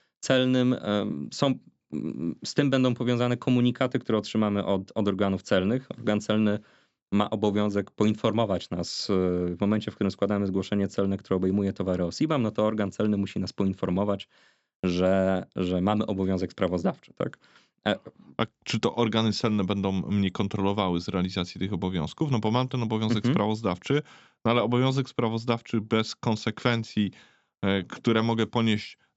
celnym. Są, z tym będą powiązane komunikaty, które otrzymamy od, od organów celnych. Organ celny ma obowiązek poinformować nas w momencie, w którym składamy zgłoszenie celne, które obejmuje towary o SIB-em, No to organ celny musi nas poinformować, że, że mamy obowiązek sprawozdawczy. Tak. A, czy to organy celne będą mnie kontrolowały z realizacji tych obowiązków? No, bo mam ten obowiązek mm-hmm. sprawozdawczy, no, ale obowiązek sprawozdawczy bez konsekwencji, e, które mogę ponieść